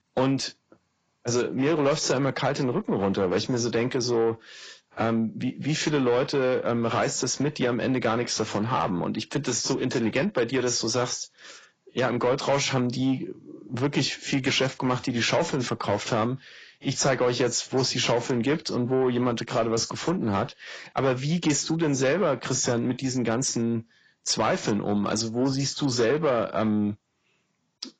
Und also mir läuft es ja immer kalt in den Rücken runter, weil ich mir so denke: so ähm, wie, wie viele Leute ähm, reißt das mit, die am Ende gar nichts davon haben? Und ich finde das so intelligent bei dir, dass du sagst, ja, im Goldrausch haben die wirklich viel Geschäft gemacht, die die Schaufeln verkauft haben. Ich zeige euch jetzt, wo es die Schaufeln gibt und wo jemand gerade was gefunden hat. Aber wie gehst du denn selber, Christian, mit diesen ganzen Zweifeln um? Also, wo siehst du selber, ähm,